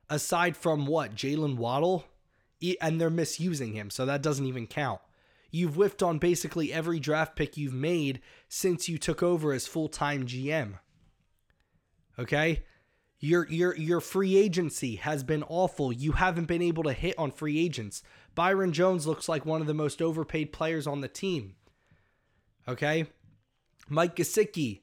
aside from what Jalen Waddle and they're misusing him so that doesn't even count. You've whiffed on basically every draft pick you've made since you took over as full-time GM. Okay? Your your your free agency has been awful. You haven't been able to hit on free agents. Byron Jones looks like one of the most overpaid players on the team. Okay? Mike Gasiki